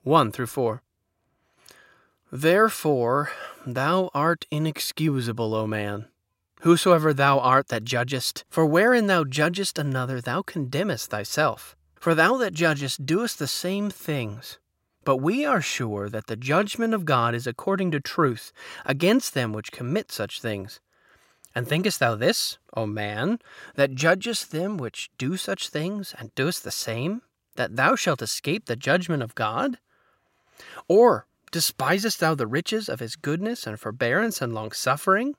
through Therefore, thou art inexcusable, O man, whosoever thou art that judgest. For wherein thou judgest another, thou condemnest thyself. For thou that judgest doest the same things. But we are sure that the judgment of God is according to truth against them which commit such things. And thinkest thou this, O man, that judgest them which do such things and doest the same, that thou shalt escape the judgment of God? Or, despisest thou the riches of his goodness and forbearance and longsuffering